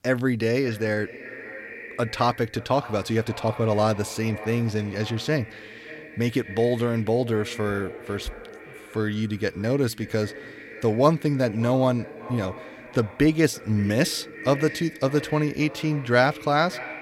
every day is there a topic to talk about. So you have to talk about a lot of the same things. And as you're saying, Make it bolder and bolder for for for you to get noticed because the one thing that no one you know the biggest miss of the two, of the 2018 draft class